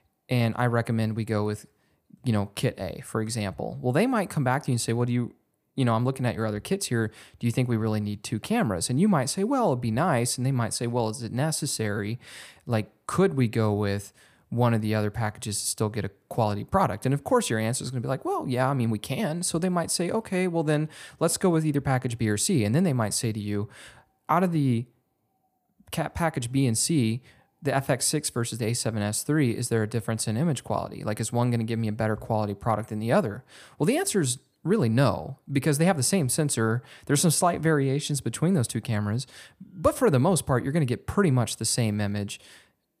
and i recommend we go with you know kit a for example well they might come back to you and say well do you you know i'm looking at your other kits here do you think we really need two cameras and you might say well it'd be nice and they might say well is it necessary like could we go with one of the other packages to still get a quality product and of course your answer is going to be like well yeah i mean we can so they might say okay well then let's go with either package b or c and then they might say to you out of the Cat package B and C, the FX6 versus the A7S3, is there a difference in image quality? Like, is one going to give me a better quality product than the other? Well, the answer is really no, because they have the same sensor. There's some slight variations between those two cameras, but for the most part, you're going to get pretty much the same image